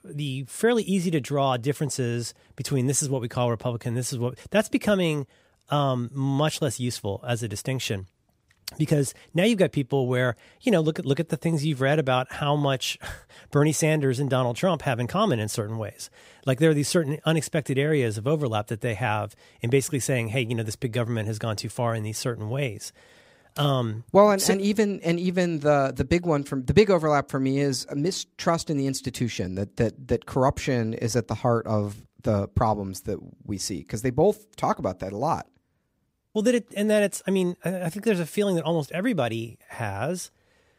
the fairly easy to draw differences between this is what we call Republican, this is what that's becoming um, much less useful as a distinction. Because now you've got people where, you know, look at, look at the things you've read about how much Bernie Sanders and Donald Trump have in common in certain ways. Like there are these certain unexpected areas of overlap that they have in basically saying, hey, you know, this big government has gone too far in these certain ways. Um, well, and, and, and even, and even the, the big one from the big overlap for me is a mistrust in the institution that, that, that corruption is at the heart of the problems that we see because they both talk about that a lot. Well, that it, and then it's, I mean, I think there's a feeling that almost everybody has.